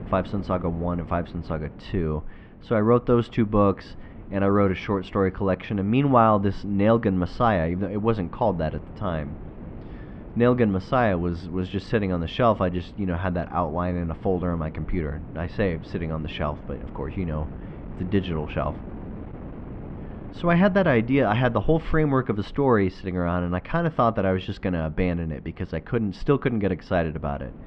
five sun saga 1 and five sun saga 2 so i wrote those two books and i wrote a short story collection and meanwhile this nailgun messiah even though it wasn't called that at the time nailgun messiah was, was just sitting on the shelf i just you know had that outline in a folder on my computer i saved sitting on the shelf but of course you know it's a digital shelf so i had that idea i had the whole framework of a story sitting around and i kind of thought that i was just going to abandon it because i couldn't still couldn't get excited about it